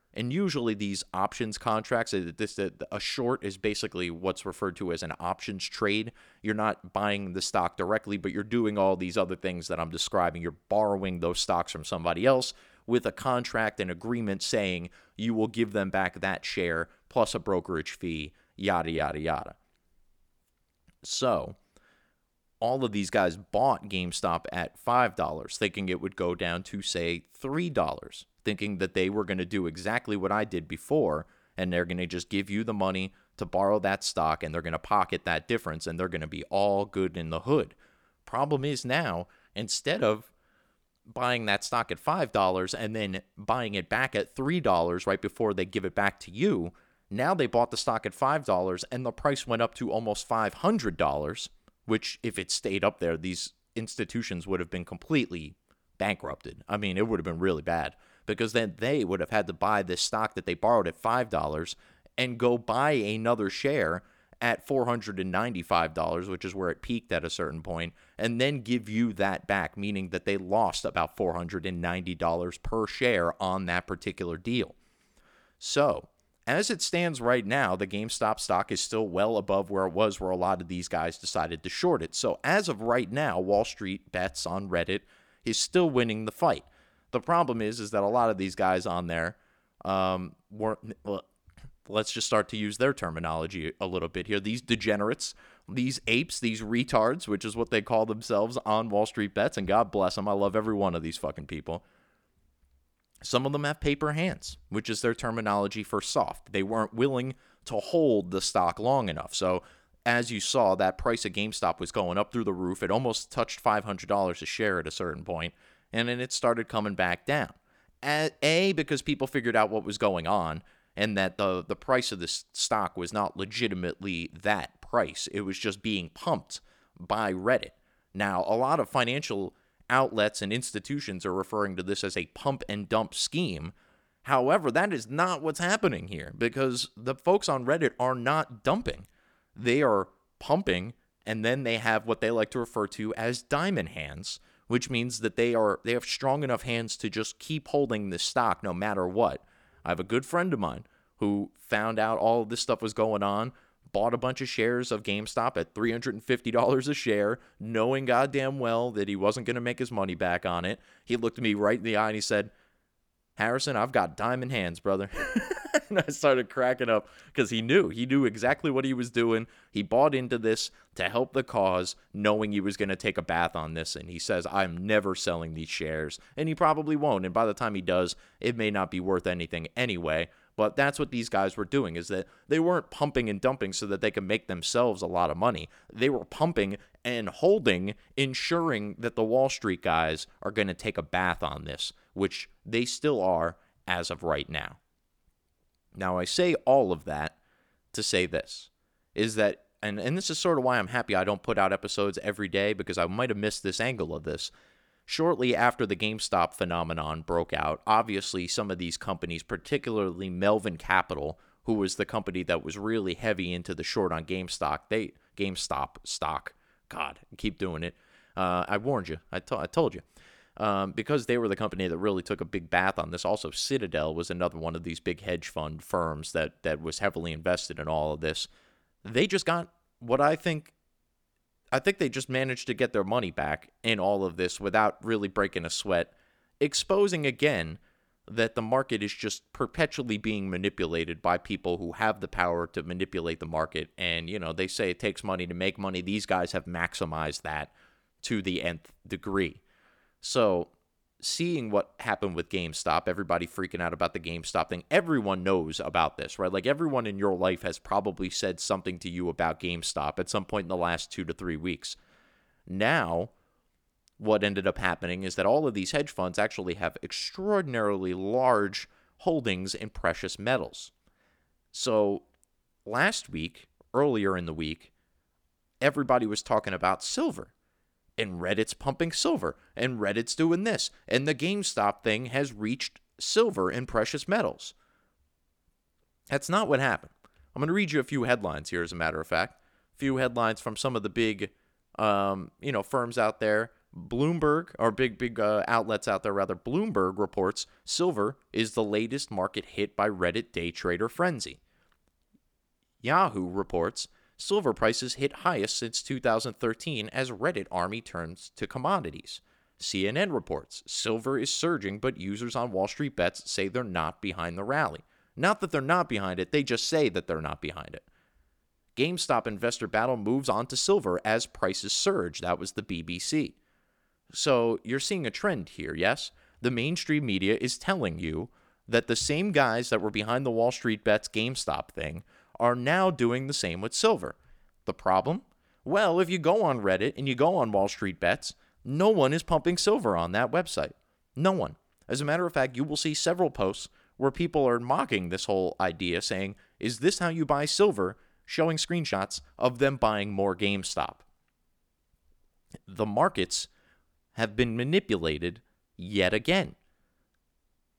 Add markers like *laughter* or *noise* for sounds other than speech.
and usually these options contracts, a, this, a, a short is basically what's referred to as an options trade. You're not buying the stock directly, but you're doing all these other things that I'm describing. You're borrowing those stocks from somebody else with a contract and agreement saying you will give them back that share plus a brokerage fee, yada, yada, yada. So, all of these guys bought GameStop at $5, thinking it would go down to, say, $3, thinking that they were going to do exactly what I did before. And they're going to just give you the money to borrow that stock and they're going to pocket that difference and they're going to be all good in the hood. Problem is now, instead of buying that stock at $5 and then buying it back at $3 right before they give it back to you, now they bought the stock at $5 and the price went up to almost $500. Which, if it stayed up there, these institutions would have been completely bankrupted. I mean, it would have been really bad because then they would have had to buy this stock that they borrowed at $5 and go buy another share at $495, which is where it peaked at a certain point, and then give you that back, meaning that they lost about $490 per share on that particular deal. So, as it stands right now, the GameStop stock is still well above where it was, where a lot of these guys decided to short it. So, as of right now, Wall Street Bets on Reddit is still winning the fight. The problem is, is that a lot of these guys on there um, weren't. Let's just start to use their terminology a little bit here. These degenerates, these apes, these retards, which is what they call themselves on Wall Street Bets, and God bless them, I love every one of these fucking people. Some of them have paper hands, which is their terminology for soft. They weren't willing to hold the stock long enough. So, as you saw, that price of GameStop was going up through the roof. It almost touched $500 a share at a certain point, And then it started coming back down. A, because people figured out what was going on and that the, the price of this stock was not legitimately that price. It was just being pumped by Reddit. Now, a lot of financial outlets and institutions are referring to this as a pump and dump scheme. However, that is not what's happening here because the folks on Reddit are not dumping. They are pumping and then they have what they like to refer to as diamond hands, which means that they are they have strong enough hands to just keep holding the stock no matter what. I have a good friend of mine who found out all of this stuff was going on. Bought a bunch of shares of GameStop at $350 a share, knowing goddamn well that he wasn't going to make his money back on it. He looked me right in the eye and he said, Harrison, I've got diamond hands, brother. *laughs* and I started cracking up because he knew, he knew exactly what he was doing. He bought into this to help the cause, knowing he was going to take a bath on this. And he says, I'm never selling these shares and he probably won't. And by the time he does, it may not be worth anything anyway. But that's what these guys were doing, is that they weren't pumping and dumping so that they could make themselves a lot of money. They were pumping and holding, ensuring that the Wall Street guys are going to take a bath on this, which they still are as of right now. Now, I say all of that to say this is that, and, and this is sort of why I'm happy I don't put out episodes every day, because I might have missed this angle of this. Shortly after the GameStop phenomenon broke out, obviously some of these companies, particularly Melvin Capital, who was the company that was really heavy into the short on GameStop, they GameStop stock, God, keep doing it. Uh, I warned you. I, to- I told you um, because they were the company that really took a big bath on this. Also, Citadel was another one of these big hedge fund firms that that was heavily invested in all of this. They just got what I think. I think they just managed to get their money back in all of this without really breaking a sweat, exposing again that the market is just perpetually being manipulated by people who have the power to manipulate the market. And, you know, they say it takes money to make money. These guys have maximized that to the nth degree. So. Seeing what happened with GameStop, everybody freaking out about the GameStop thing. Everyone knows about this, right? Like everyone in your life has probably said something to you about GameStop at some point in the last two to three weeks. Now, what ended up happening is that all of these hedge funds actually have extraordinarily large holdings in precious metals. So, last week, earlier in the week, everybody was talking about silver and reddit's pumping silver and reddit's doing this and the gamestop thing has reached silver and precious metals that's not what happened i'm going to read you a few headlines here as a matter of fact a few headlines from some of the big um, you know firms out there bloomberg or big big uh, outlets out there rather bloomberg reports silver is the latest market hit by reddit day trader frenzy yahoo reports Silver prices hit highest since 2013 as Reddit army turns to commodities. CNN reports silver is surging, but users on Wall Street Bets say they're not behind the rally. Not that they're not behind it, they just say that they're not behind it. GameStop investor battle moves on to silver as prices surge. That was the BBC. So you're seeing a trend here, yes? The mainstream media is telling you that the same guys that were behind the Wall Street Bets GameStop thing. Are now doing the same with silver. The problem? Well, if you go on Reddit and you go on Wall Street Bets, no one is pumping silver on that website. No one. As a matter of fact, you will see several posts where people are mocking this whole idea, saying, Is this how you buy silver? showing screenshots of them buying more GameStop. The markets have been manipulated yet again.